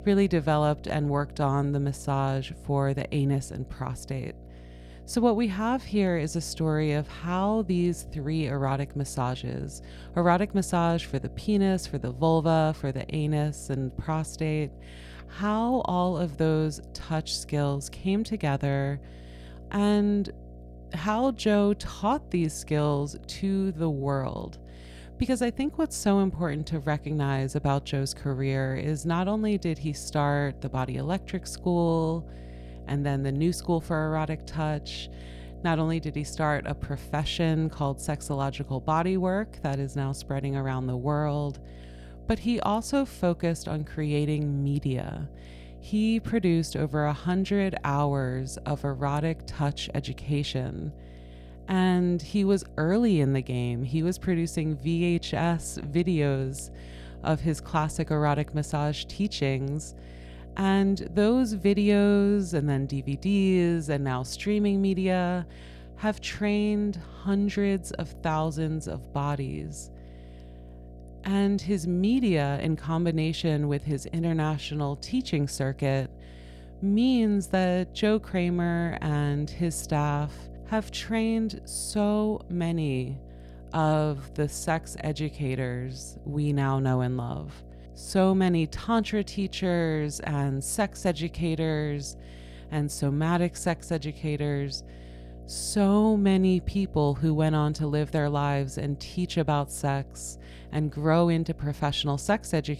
Really developed and worked on the massage for the anus and prostate. So, what we have here is a story of how these three erotic massages erotic massage for the penis, for the vulva, for the anus and prostate how all of those touch skills came together and how Joe taught these skills to the world because i think what's so important to recognize about joe's career is not only did he start the body electric school and then the new school for erotic touch not only did he start a profession called sexological body work that is now spreading around the world but he also focused on creating media he produced over a hundred hours of erotic touch education and he was early in the game. He was producing VHS videos of his classic erotic massage teachings. And those videos, and then DVDs, and now streaming media have trained hundreds of thousands of bodies. And his media, in combination with his international teaching circuit, means that Joe Kramer and his staff. Have trained so many of the sex educators we now know and love. So many Tantra teachers and sex educators and somatic sex educators. So many people who went on to live their lives and teach about sex and grow into professional sex